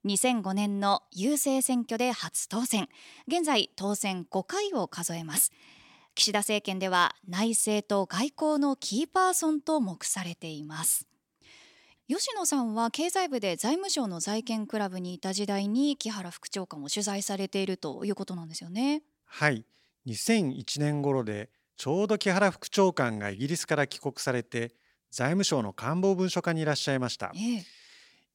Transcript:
2005年の郵政選挙で初当選現在当選5回を数えます岸田政権では内政と外交のキーパーソンと目されています吉野さんは経済部で財務省の財源クラブにいた時代に木原副長官を取材されているということなんですよねはい2001年頃でちょうど木原副長官がイギリスから帰国されて財務省の官房文書家にいらっしゃいました、え